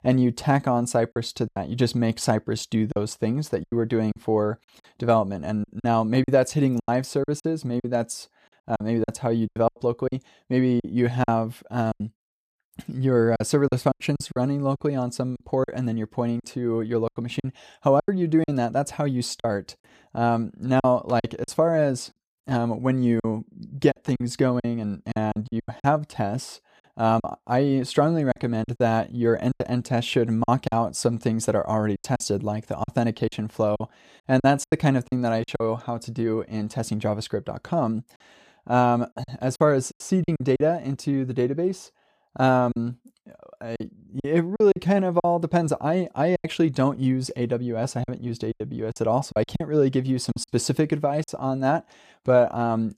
and you tack on cypress to that you just make cypress do those things that you were doing for development and now maybe that's hitting live services maybe that's uh, maybe that's how you develop locally maybe you have um, your uh, serverless functions running locally on some port and then you're pointing to your local machine however you're doing that that's how you start um, now like as far as um, when you get things going and, and you have tests um, i strongly recommend that your end-to-end test should mock out some things that are already tested like the authentication flow and that's the kind of thing that i show how to do in testingjavascript.com um, as far as seeding data into the database Um, it really kind of all depends. I I actually don't use AWS. I haven't used AWS at all, so I can't really give you some specific advice on that. But um,